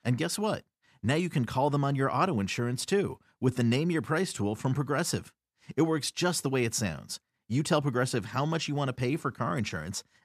And guess what? Now you can call them on your auto insurance too with the Name Your Price tool from Progressive. It works just the way it sounds. You tell Progressive how much you want to pay for car insurance,